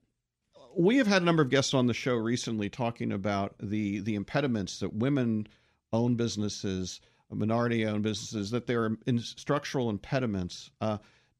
We have had a number of guests on the show recently talking about the, the impediments that women own businesses, minority owned businesses, that there are structural impediments. Uh,